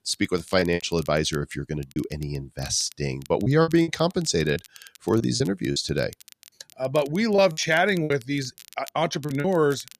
Speak with a financial advisor if you're going to do any investing. But we are being compensated for these interviews today. Uh, but we love chatting with these entrepreneurs.